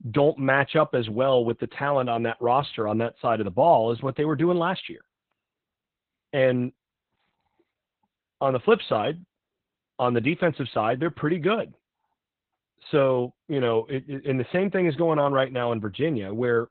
don't match up as well with the talent on that roster on that side of the ball as what they were doing last year. And on the flip side, on the defensive side, they're pretty good. So, you know, it, it, and the same thing is going on right now in Virginia, where